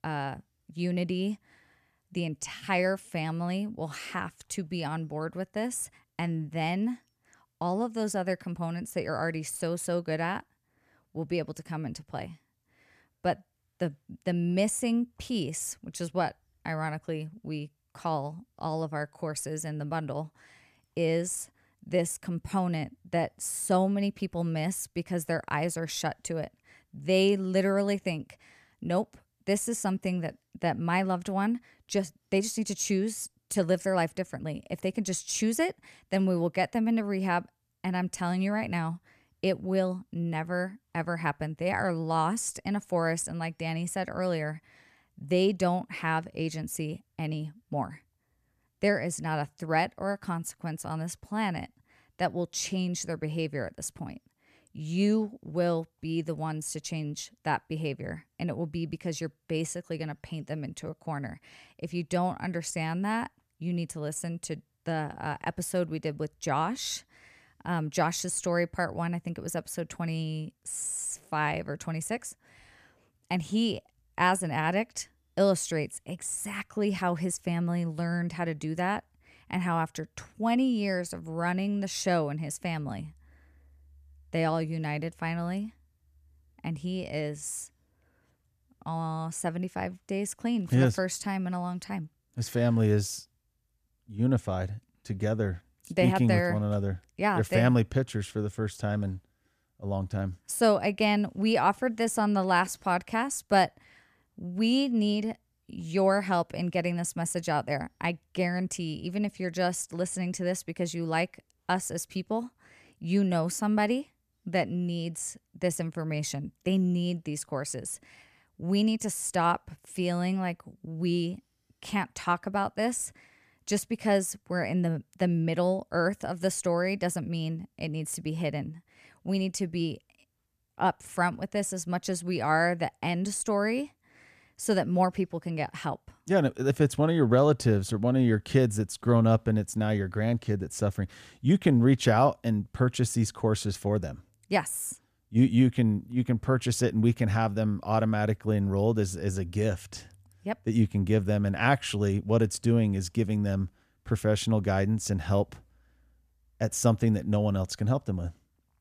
uh, unity. The entire family will have to be on board with this. And then all of those other components that you're already so, so good at will be able to come into play. But the the missing piece, which is what ironically we call all of our courses in the bundle, is this component that so many people miss because their eyes are shut to it. They literally think, Nope, this is something that that my loved one just they just need to choose. To live their life differently. If they can just choose it, then we will get them into rehab. And I'm telling you right now, it will never, ever happen. They are lost in a forest. And like Danny said earlier, they don't have agency anymore. There is not a threat or a consequence on this planet that will change their behavior at this point. You will be the ones to change that behavior. And it will be because you're basically gonna paint them into a corner. If you don't understand that, you need to listen to the uh, episode we did with Josh. Um, Josh's story, part one, I think it was episode 25 or 26. And he, as an addict, illustrates exactly how his family learned how to do that and how, after 20 years of running the show in his family, they all united finally. And he is all 75 days clean for has, the first time in a long time. His family is unified together, they speaking have their, with one another. Yeah, They're they, family pictures for the first time in a long time. So, again, we offered this on the last podcast, but we need your help in getting this message out there. I guarantee, even if you're just listening to this because you like us as people, you know somebody that needs this information they need these courses we need to stop feeling like we can't talk about this just because we're in the, the middle earth of the story doesn't mean it needs to be hidden we need to be up front with this as much as we are the end story so that more people can get help yeah and if it's one of your relatives or one of your kids that's grown up and it's now your grandkid that's suffering you can reach out and purchase these courses for them Yes you you can you can purchase it and we can have them automatically enrolled as, as a gift yep. that you can give them and actually what it's doing is giving them professional guidance and help at something that no one else can help them with.